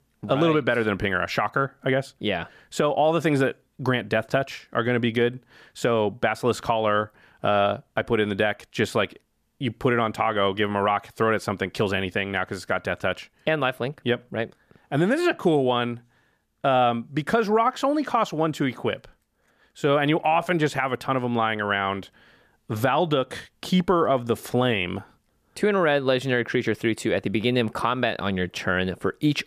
A little bit better than a pinger, a shocker, I guess. Yeah. So all the things that grant death touch are going to be good. So basilisk collar, uh, I put in the deck. Just like you put it on Tago, give him a rock, throw it at something, kills anything now because it's got death touch and lifelink. link. Yep. Right. And then this is a cool one. Um, because rocks only cost one to equip. so And you often just have a ton of them lying around. Valduk, Keeper of the Flame. Two in a red legendary creature, three, two, at the beginning of combat on your turn, for each